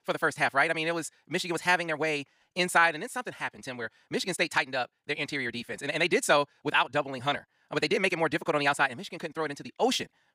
for the first half, right? I mean, it was Michigan was having their way inside, and then something happened, Tim, where Michigan State tightened up their interior defense. And, and they did so without doubling Hunter. Uh, but they did make it more difficult on the outside, and Michigan couldn't throw it into the ocean